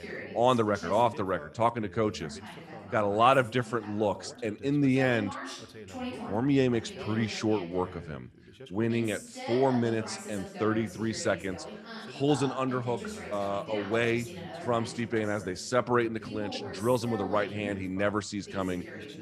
on the record, off the record, talking to coaches, got a lot of different looks. And in the end, Cormier makes pretty short work of him, winning at 4 minutes and 33 seconds, pulls an underhook uh, away from Stipe, and as they separate in the clinch, drills him with a right hand he never sees coming,